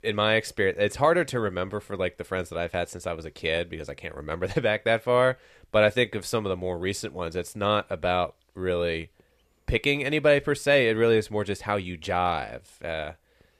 in my experience it's harder to remember for like the friends that i've had since i was a kid because i can't remember the back that far but i think of some of the more recent ones it's not about really picking anybody per se it really is more just how you jive uh, uh,